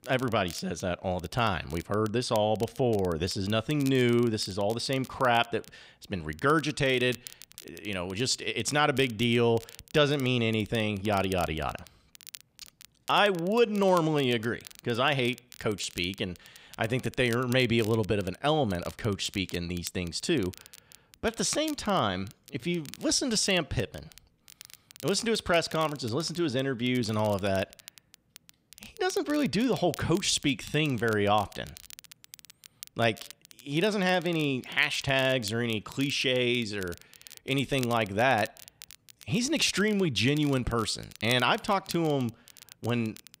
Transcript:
Everybody says that all the time. We've heard this all before. This is nothing new. This is all the same crap that has been regurgitated. You know, just it's not a big deal, doesn't mean anything, yada, yada, yada. I would normally agree because I hate coach speak, and I think that there may be a little bit of an element of coach speak in these things too. But at the same time, if you listen to Sam Pittman, and listen to his press conferences, listen to his interviews, and all of that, he doesn't really do the whole coach speak thing very often. Like, he doesn't have any hashtags or any cliches or anything like that he's an extremely genuine person and i've talked to him when